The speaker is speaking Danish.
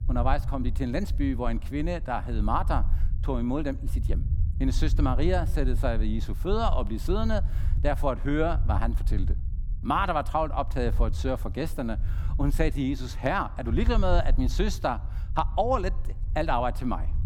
undervejs kom de til en landsby, hvor en kvinde, der hed Martha, tog imod dem i sit hjem. Hendes søster Maria satte sig ved Jesu fødder og blev siddende, derfor at høre, hvad han fortalte. Marta var travlt optaget for at sørge for gæsterne, hun sagde til Jesus, Her er du ligeglad med, at min søster har overlet alt arbejde til mig?